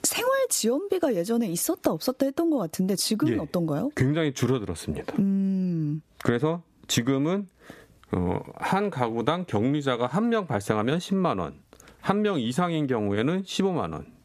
생활 지원비가 예전에 있었다 없었다 했던 것 같은데 지금은 네, 어떤가요? 굉장히 줄어들었습니다. 음... 그래서 지금은 어, 한 가구당 격리자가 한명 발생하면 10만 원, 한명 이상인 경우에는 15만 원